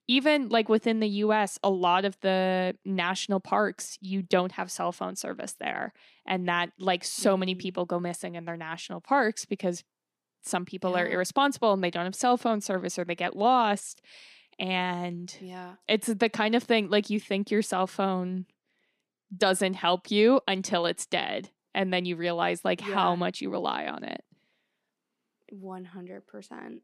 even like within the us a lot of the national parks you don't have cell phone service there and that like so many people go missing in their national parks because some people yeah. are irresponsible and they don't have cell phone service or they get lost and yeah. it's the kind of thing like you think your cell phone doesn't help you until it's dead and then you realize like yeah. how much you rely on it